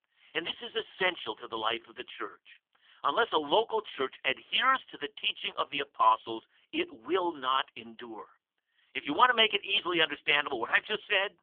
And this is essential to the life of the church. Unless a local church adheres to the teaching of the apostles, it will not endure. If you want to make it easily understandable what I've just said,